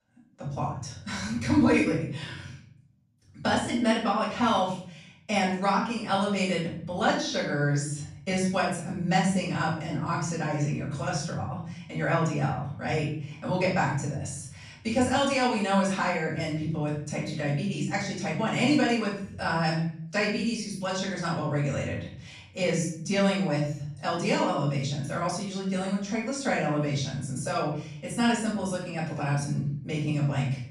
the plot completely. Busted metabolic health and rocking elevated blood sugars is what's messing up and oxidizing your cholesterol and your LDL, right? And we'll get back to this. Because LDL we know is higher in people with type 2 diabetes, actually, type 1, anybody with uh, diabetes whose blood sugar is not well regulated is dealing with LDL elevations. They're also usually dealing with triglyceride elevations. And so it's not as simple as looking at the labs and making a blank.